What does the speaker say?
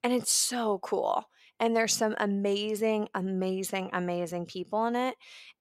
and it's so cool. And there's some amazing, amazing, amazing people in it.